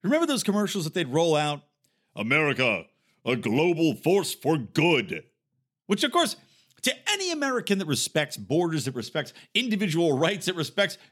Remember those commercials that they'd roll out? America, a global force for good, which of course to any American that respects borders, that respects individual rights, that respects